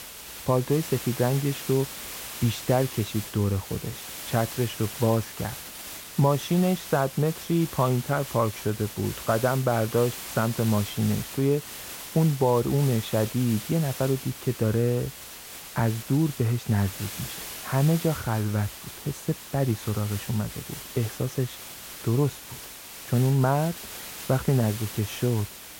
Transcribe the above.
پالتوی سفید رنگش رو بیشتر کشید دور خودش چترش رو باز کرد ماشینش صد متری پایینتر پارک شده بود قدم برداشت سمت ماشینش توی اون بارون شدید یه نفر رو دید که داره از دور بهش نزدیک میشه همه جا خلوت بود حس بدی سراغش اومده بود احساسش درست بود چون اون مرد وقتی نزدیک شد